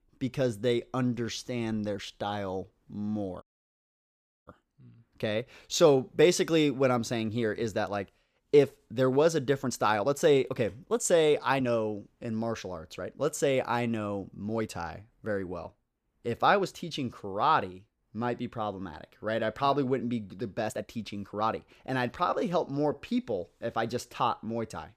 because they understand their style more. Okay. So basically what I'm saying here is that like if there was a different style, let's say okay, let's say I know in martial arts, right? Let's say I know Muay Thai very well. If I was teaching karate, might be problematic, right? I probably wouldn't be the best at teaching karate and I'd probably help more people if I just taught Muay Thai,